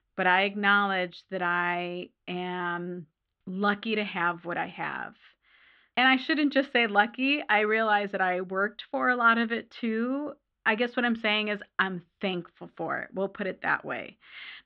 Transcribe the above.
But I acknowledge that I am lucky to have what I have. And I shouldn't just say lucky. I realize that I worked for a lot of it too. I guess what I'm saying is, I'm thankful for it. We'll put it that way.